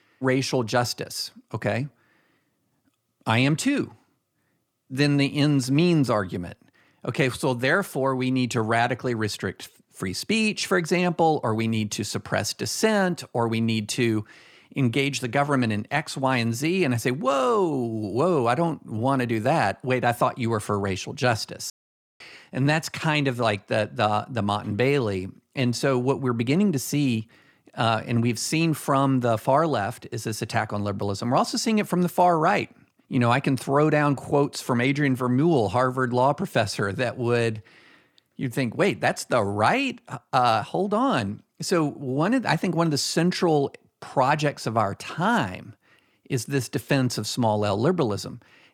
racial justice, OK? I am too than the ends means argument okay so therefore we need to radically restrict f- free speech for example or we need to suppress dissent or we need to engage the government in x y and z and i say whoa whoa i don't want to do that wait i thought you were for racial justice and that's kind of like the the the martin bailey and so what we're beginning to see uh, and we've seen from the far left is this attack on liberalism we're also seeing it from the far right you know, I can throw down quotes from Adrian Vermeule, Harvard Law Professor, that would, you'd think, wait, that's the right? Uh, hold on. So, one, of, I think one of the central projects of our time is this defense of small l liberalism